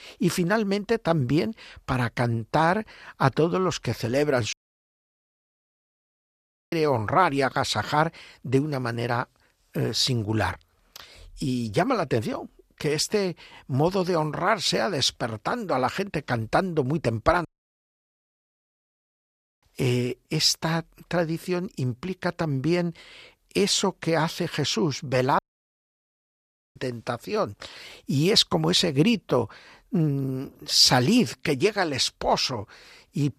y finalmente también para cantar a todos los que celebran su quiere honrar y agasajar de una manera eh, singular. Y llama la atención que este modo de honrar sea despertando a la gente cantando muy temprano eh, esta tradición implica también eso que hace Jesús, velad tentación. Y es como ese grito, salid, que llega el esposo y